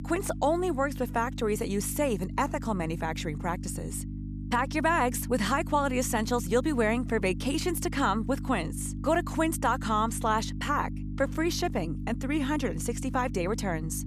Quince only works with factories that use safe and ethical manufacturing practices. Pack your bags with high quality essentials you'll be wearing for vacations to come with Quince. Go to quince.com/pack for free shipping and 365 day returns.